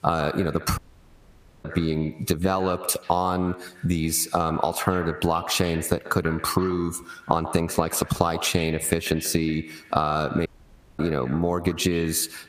Uh, you know the projects are being developed on these um, alternative blockchains that could improve on things like supply chain efficiency, uh, maybe you know mortgages,